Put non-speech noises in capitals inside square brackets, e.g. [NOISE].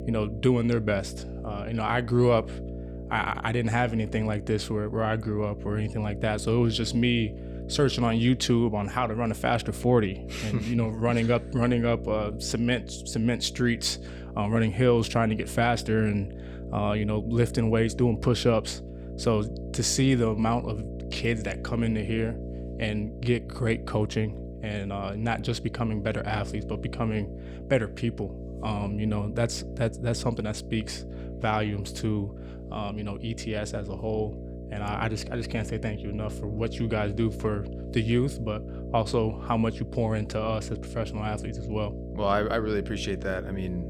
you know doing their best uh, you know i grew up i, I didn't have anything like this where, where i grew up or anything like that so it was just me searching on youtube on how to run a faster 40 and you know [LAUGHS] running up running up uh, cement cement streets uh, running hills trying to get faster and uh, you know lifting weights doing push-ups so to see the amount of kids that come into here and get great coaching and uh, not just becoming better athletes, but becoming better people. Um, you know, that's that's that's something that speaks volumes to um, you know ETS as a whole. And I, I just I just can't say thank you enough for what you guys do for the youth, but also how much you pour into us as professional athletes as well. Well, I, I really appreciate that. I mean,